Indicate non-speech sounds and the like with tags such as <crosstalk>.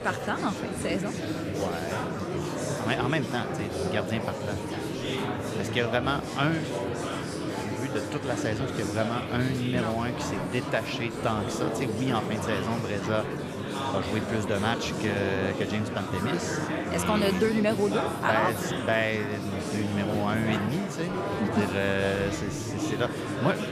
partant en fin de saison. Ouais, mais en même temps, tu sais, gardien partant. Est-ce qu'il y a vraiment un au, au vu de toute la saison, est-ce qu'il y a vraiment un numéro non. un qui s'est détaché tant que ça? T'sais, oui, en fin de saison, Brezza a joué plus de matchs que, que James Pantemis. Est-ce mais... qu'on a deux numéros deux? Alors? Ben, ben, deux numéros un et demi, <laughs> dire, euh, c'est, c'est, c'est là. Moi,